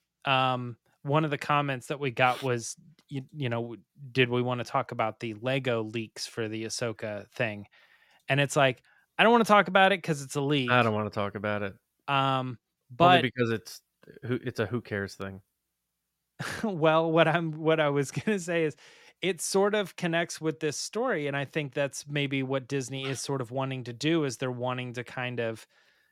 um one of the comments that we got was you, you know did we want to talk about the lego leaks for the Ahsoka thing and it's like i don't want to talk about it cuz it's a leak i don't want to talk about it um but Only because it's who it's a who cares thing well what i'm what i was going to say is it sort of connects with this story and i think that's maybe what disney is sort of wanting to do is they're wanting to kind of